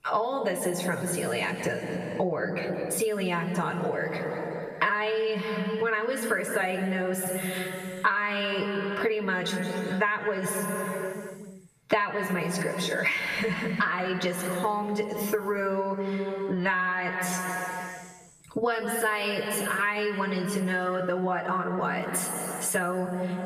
all this is from celiac.org celiac.org i when i was first diagnosed i pretty much that was that was my scripture i just combed through that website i wanted to know the what on what so